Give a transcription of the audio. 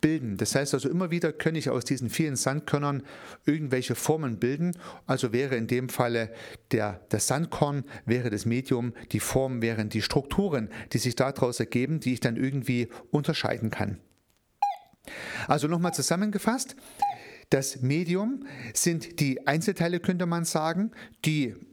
bilden. Das heißt also, immer wieder kann ich aus diesen vielen Sandkörnern Irgendwelche Formen bilden, also wäre in dem Falle der das Sandkorn wäre das Medium, die Form wären die Strukturen, die sich daraus ergeben, die ich dann irgendwie unterscheiden kann. Also nochmal zusammengefasst, das Medium sind die Einzelteile, könnte man sagen, die